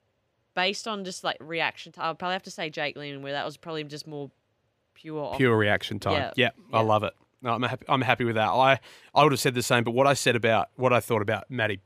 based on just like reaction time, I'll probably have to say Jake Lean, where that was probably just more pure. Pure op- reaction time. Yeah. Yeah, yeah, I love it. No, I'm, happy, I'm happy with that. I I would have said the same, but what I said about what I thought about Maddie